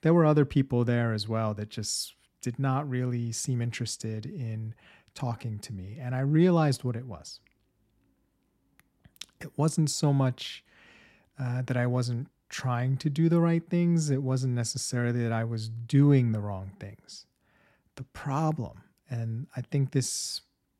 there were other people there as well that just did not really seem interested in talking to me. And I realized what it was. It wasn't so much uh, that I wasn't trying to do the right things, it wasn't necessarily that I was doing the wrong things. The problem, and I think this